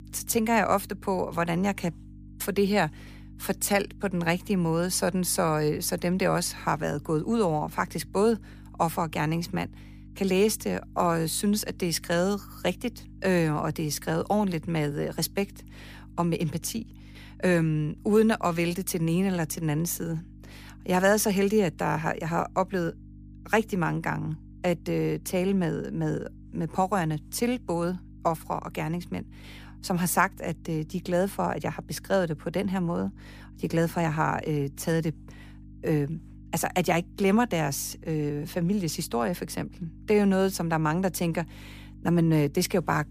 så tænker jeg ofte på, hvordan jeg kan få det her fortalt på den rigtige måde, sådan så, så dem det også har været gået ud over, faktisk både offer og gerningsmand, kan læse det og synes, at det er skrevet rigtigt, øh, og det er skrevet ordentligt med respekt og med empati, øh, uden at vælte til den ene eller til den anden side. Jeg har været så heldig, at der har, jeg har oplevet rigtig mange gange at øh, tale med, med, med pårørende til både ofre og gerningsmænd som har sagt at de er glade for at jeg har beskrevet det på den her måde, de er glade for at jeg har øh, taget det, øh, altså at jeg ikke glemmer deres øh, families historie for eksempel. Det er jo noget som der er mange der tænker, når øh, det skal jo bare